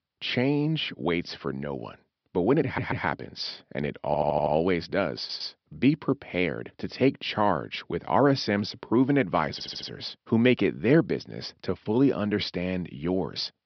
Change waits for no one. But when it happens, and it always does, be prepared to take charge with RSM's proven advisors who make it their business to fully understand yours.